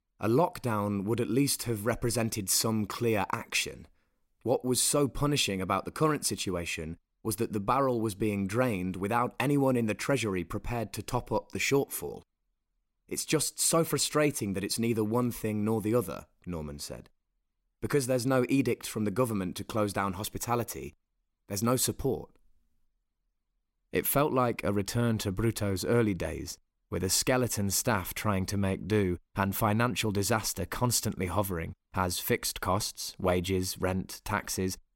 a lockdown would at least have represented some clear action. What was so punishing about the current situation was that the barrel was being drained without anyone in the Treasury prepared to top up the shortfall. It's just so frustrating that it's neither one thing nor the other, Norman said. Because there's no edict from the government to close down hospitality, there's no support. It felt like a return to Bruto's early days, with a skeleton staff trying to make do and financial disaster constantly hovering. As fixed costs, wages, rent, taxes